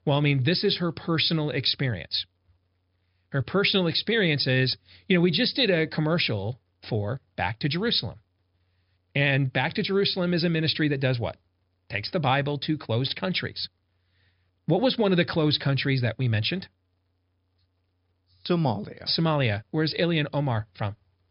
well, I mean, this is her personal experience. Her personal experience is, you know, we just did a commercial for Back to Jerusalem. And Back to Jerusalem is a ministry that does what? Takes the Bible to closed countries. What was one of the closed countries that we mentioned? Somalia. Somalia. Where's Ilian Omar from?